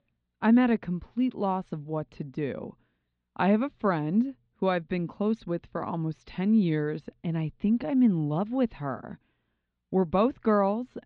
I'm at a complete loss of what to do. I have a friend who I've been close with for almost 10 years, and I think I'm in love with her. We're both girls,